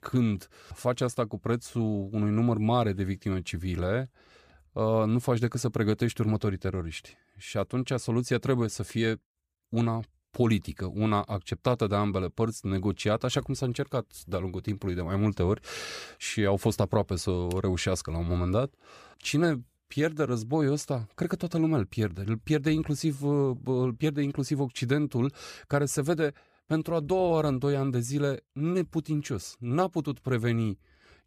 când faci asta cu prețul unui număr mare de victime civile, nu faci decât să pregătești următorii teroriști. Și atunci soluția trebuie să fie una politică, una acceptată de ambele părți, negociată, așa cum s-a încercat de-a lungul timpului de mai multe ori și au fost aproape să o reușească la un moment dat. Cine pierde războiul ăsta? Cred că toată lumea îl pierde. Îl pierde inclusiv, îl pierde inclusiv Occidentul, care se vede pentru a doua oară în doi ani de zile neputincios. N-a putut preveni